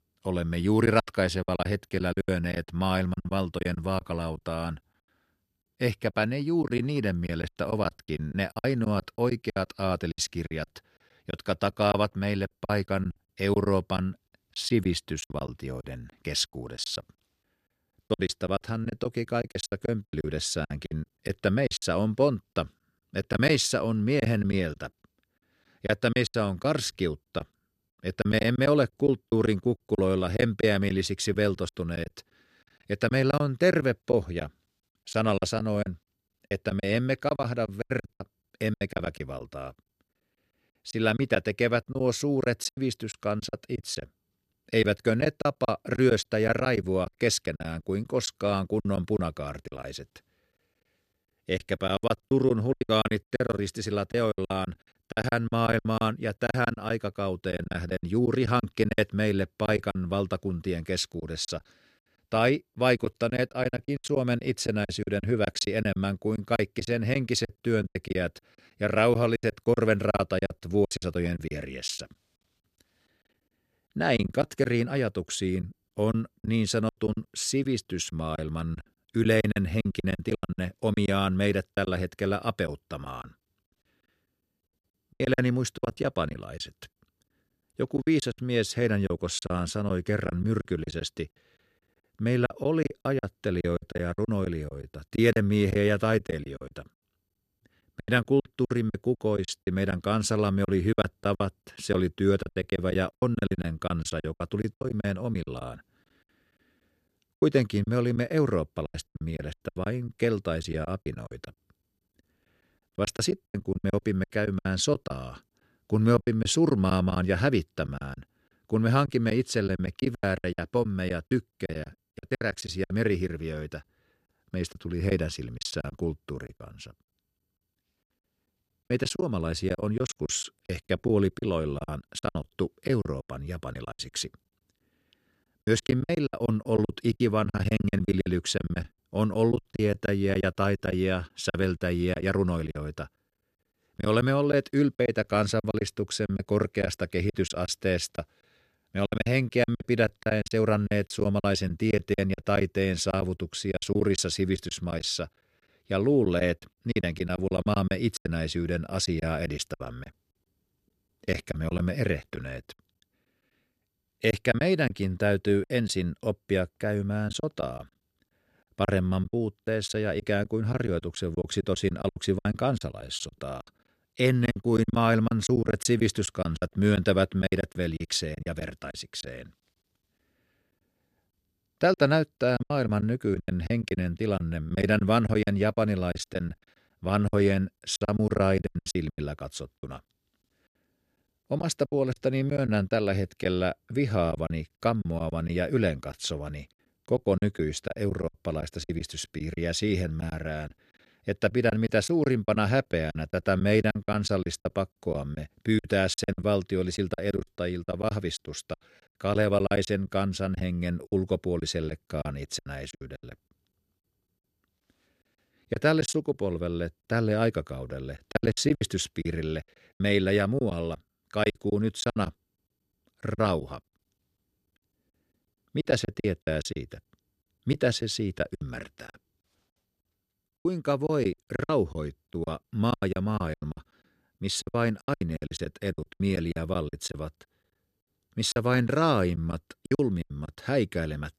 olemme juuri ratkaisevalla hetkellä lyöneet maailman valtojen vaakalautaan, ehkäpä ne juuri niiden mielestä ovatkin ne ainoat oikeat aateliskirjat, jotka takaavat meille paikan Euroopan sivistysvaltioiden keskuudessa. Todistavathan ne toki kaikessa kömpelyydessäänkin, että meissä on pontta, että meissä on miehen mieltä ja että meissä on karskiutta, että me emme ole kulttuurin kukkuloilla hempeämielisiksi veltostuneet, että meillä on terve pohja, sanalla sanoen, että me emme kavahda verta, emmekä väkivaltaa. Sillä mitä tekevät nuo suuret sivistyskansat itse? Eivätkö ne tapa ryöstä ja raivoa keskenään kuin koskaan kunnon punakaartilaiset? Ehkäpä ovat Turun huligaanit terroristisilla teoillaan tähän maailmaan ja tähän aikakauteen nähden juuri hankkineet meille paikan valtakuntien keskuudessa – tai vaikuttaneet ainakin Suomen itsenäisyyden hyväksi enemmän kuin kaikki sen henkiset työntekijät ja rauhalliset korvenraatajat vuosisatojen vieressä. Näin katkeriin ajatuksiin on niin sanotun sivistysmaailman yleinen henkinen tilanne omiaan meidät tällä hetkellä apeuttamaan. Mieleeni muistuvat japanilaiset. Joku viisas mies heidän joukossaan sanoi kerran myrkyllisesti, Meillä oli ajattelijoita ja runoilijoita, tiedemiehiä ja taiteilijoita. Meidän kulttuurimme kukoisti, meidän kansallamme oli hyvät tavat, se oli työtä tekevä ja onnellinen kansa, joka tuli toimeen omillaan. Kuitenkin me olimme eurooppalaisten mielestä vain keltaisia apinoita. Vasta sitten, kun me opimme käymään sotaa, kun me opimme surmaamaan ja hävittämään, kun me hankimme itsellemme kiväärejä, pommeja, tykkejä, ja teräksisiä merihirviöitä, meistä tuli heidän silmissään kulttuurikansa. Meitä suomalaisia on joskus ehkä puolipiloillaan sanottu Euroopan japanilaisiksi. Myöskin meillä on ollut ikivanha hengenviljelyksemme, on ollut tietäjiä ja taitajia, säveltäjiä ja runoilijoita. Me olemme olleet ylpeitä kansanvalistuksemme korkeasta kehitysasteesta, me olemme henkeämme pidättäen seuranneet suomalaisen tieteen ja taiteen saavutuksia suurissa sivistysmaissa ja luulleet niidenkin avulla maamme itsenäisyyden asiaa edistävämme. Ehkä me olemme erehtyneet. Ehkä meidänkin täytyy ensin oppia käymään sotaa. Paremman puutteessa ja ikään kuin harjoituksen vuoksi tosin aluksi vain kansalaissotaa ennen kuin maailman suuret sivistyskansat myöntävät meidät veljikseen ja vertaisikseen. Tältä näyttää maailman nykyinen henkinen tilanne meidän vanhojen japanilaisten, vanhojen samuraiden silmillä katsottuna. Omasta puolestani myönnän tällä hetkellä vihaavani, kammoavani ja ylenkatsovani koko nykyistä eurooppalaista sivistyspiiriä siihen määrään, että pidän mitä suurimpana häpeänä tätä meidän kansallista pakkoamme pyytää sen valtiollisilta edustajilta vahvistusta Kalevalaisen kansan hengen ulkopuolisellekaan itsenäisyydelle. Ja tälle sukupolvelle, tälle aikakaudelle, tälle sivistyspiirille, meillä ja muualla, kaikuu nyt sana rauha. Mitä se tietää siitä? Mitä se siitä ymmärtää? Kuinka voi rauhoittua maa ja maailma, missä vain aineelliset edut mieliä vallitsevat, missä vain raaimmat, julmimmat,